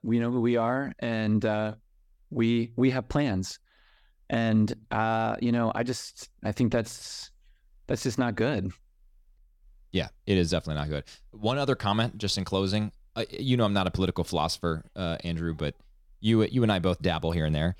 we know who we are, and uh we we have plans, and uh, you know I just I think that's that's just not good. Yeah, it is definitely not good. One other comment, just in closing, uh, you know I'm not a political philosopher, uh, Andrew, but you you and I both dabble here and there.